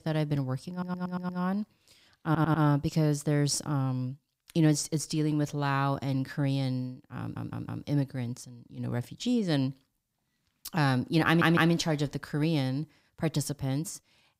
that I've been working on. Uh, because there's, um, you know it's, it's dealing with lao and korean um, immigrants and you know, refugees and um, you know, i'm in charge of the korean participants